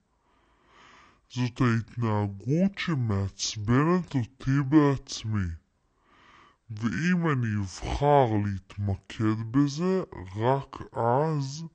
זאת ההתנהגות שמעצבנת אותי בעצמי. ואם אני אבחר להתמקד בזה, רק אז